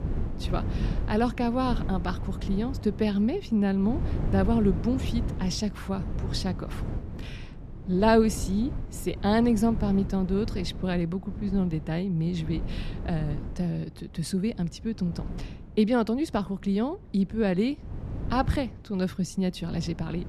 Tu vois? Alors qu'avoir un parcours client, ça te permet finalement d'avoir le bon fit à chaque fois pour chaque offre. Là aussi, c'est un exemple parmi tant d'autres et je pourrais aller beaucoup plus dans le détail, mais je vais euh, te, te, te sauver un petit peu ton temps. Et bien entendu, ce parcours client, il peut aller après ton offre signature. Là, j'ai parlé